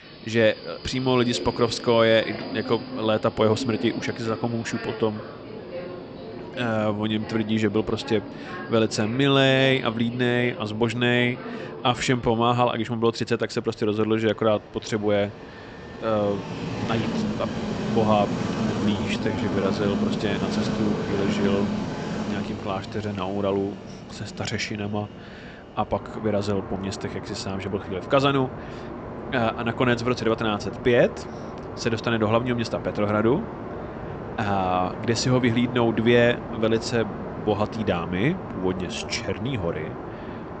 že přímo lidi z Pokrovsko je jako léta po jeho smrti už jak za potom eh, o něm tvrdí, že byl prostě velice milej a vlídnej a zbožný a všem pomáhal a když mu bylo 30, tak se prostě rozhodl, že akorát potřebuje eh, najít a Boha být mu blíž, takže vyrazil prostě na cestu, chvíli žil v nějakým klášteře na Úralu se stařešinama a pak vyrazil po městech, jak si sám, že byl chvíli v Kazanu. A nakonec v roce 1905 se dostane do hlavního města Petrohradu, kde si ho vyhlídnou dvě velice bohaté dámy, původně z Černý hory,